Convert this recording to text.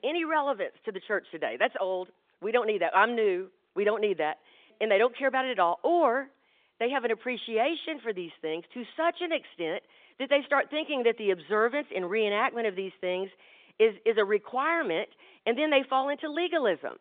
any relevance to the church today. That's old. We don't need that. I'm new. We don't need that. And they don't care about it at all. Or they have an appreciation for these things to such an extent that they start thinking that the observance and reenactment of these things is, is a requirement, and then they fall into legalism.